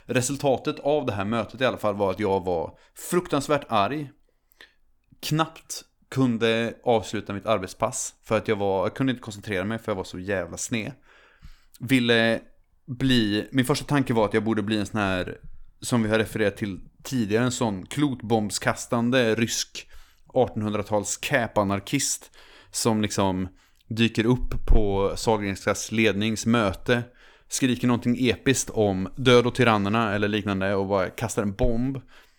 resultatet av det här mötet i alla fall var att jag var fruktansvärt arg Knappt kunde avsluta mitt arbetspass För att jag var, jag kunde inte koncentrera mig för jag var så jävla sned Ville bli, min första tanke var att jag borde bli en sån här Som vi har refererat till tidigare En sån klotbombskastande rysk 1800-tals Käpanarkist Som liksom dyker upp på Sahlgrenskas ledningsmöte Skriker någonting episkt om död och tyrannerna eller liknande och bara kastar en bomb.